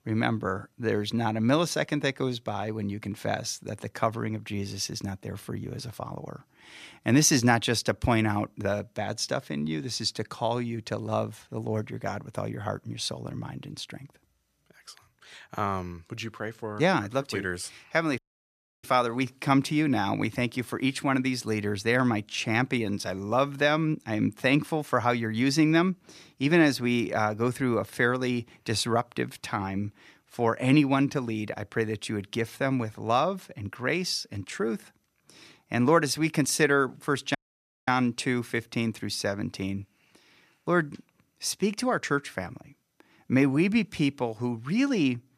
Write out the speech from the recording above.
remember, there's not a millisecond that goes by when you confess that the covering of Jesus is not there for you as a follower. And this is not just to point out the bad stuff in you, this is to call you to love the Lord your God with all your heart and your soul and mind and strength. Excellent. Um, would you pray for? Yeah, our I'd love leaders? to leaders. Heavenly Father, we come to you now. We thank you for each one of these leaders. They are my champions. I love them. I am thankful for how you're using them. Even as we uh, go through a fairly disruptive time for anyone to lead, I pray that you would gift them with love and grace and truth. And Lord, as we consider 1 John 2, 15 through 17, Lord, speak to our church family. May we be people who really